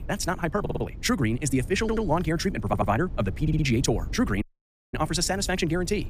That's not hyperbole. True Green is the official lawn care treatment provider of the PGA Tour. True green offers a satisfaction guarantee,